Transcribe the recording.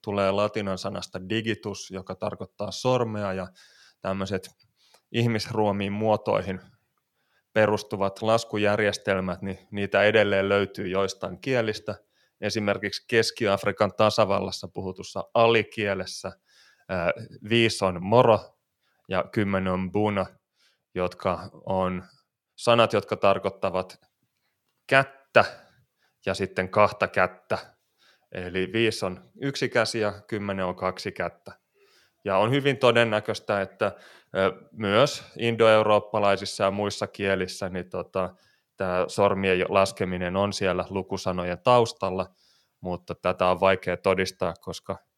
tulee latinan sanasta digitus, joka tarkoittaa sormea ja tämmöiset ihmisruomiin muotoihin perustuvat laskujärjestelmät, niin niitä edelleen löytyy joistain kielistä. Esimerkiksi Keski-Afrikan tasavallassa puhutussa alikielessä viisi on moro ja kymmenen on buna, jotka on sanat, jotka tarkoittavat kättä, ja sitten kahta kättä. Eli viisi on yksi käsi ja kymmenen on kaksi kättä. Ja on hyvin todennäköistä, että myös indoeurooppalaisissa ja muissa kielissä niin tota, tämä sormien laskeminen on siellä lukusanojen taustalla, mutta tätä on vaikea todistaa, koska